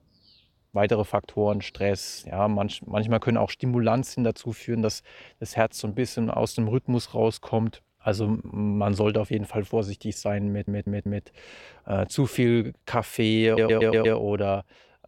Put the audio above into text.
Weitere Faktoren, Stress. Ja, manch, manchmal können auch Stimulanzen dazu führen, dass das Herz so ein bisschen aus dem Rhythmus rauskommt. Also man sollte auf jeden Fall vorsichtig sein mit äh, zu viel Kaffee oder